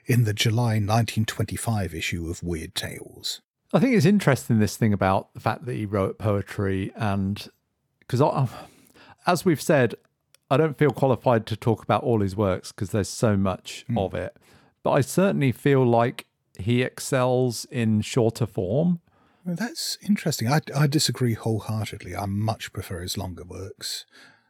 in the July 1925 issue of Weird Tales. I think it's interesting this thing about the fact that he wrote poetry. And because, as we've said, I don't feel qualified to talk about all his works because there's so much mm. of it. But I certainly feel like he excels in shorter form. Well, that's interesting. I, I disagree wholeheartedly. I much prefer his longer works.